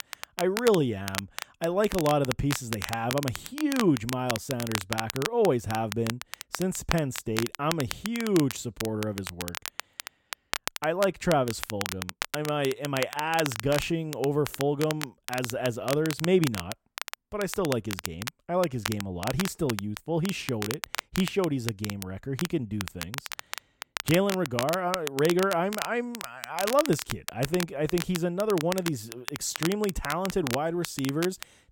I really am. I like a lot of the pieces they have. I'm a huge Miles Sanders backer, always have been since Penn State. I'm a huge supporter of his work. I like Travis Fulgham. Am I am I as gushing over Fulgham as as others? Maybe not. But I still like his game. I like his game a lot. He's still youthful. He showed it. He showed he's a game wrecker. He can do things. Jalen Regar, uh, Rager. Rager. I'm, I'm. i love this kid. I think. I think he's another one of these extremely talented wide receivers